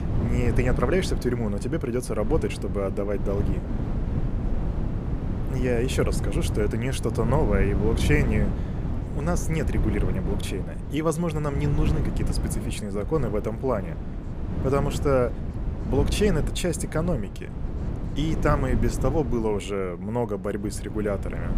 не, ты не отправляешься в тюрьму, но тебе придется работать, чтобы отдавать долги. Я еще раз скажу, что это не что-то новое, и в блокчейне... У нас нет регулирования блокчейна. И, возможно, нам не нужны какие-то специфичные законы в этом плане. Потому что блокчейн — это часть экономики. И там и без того было уже много борьбы с регуляторами.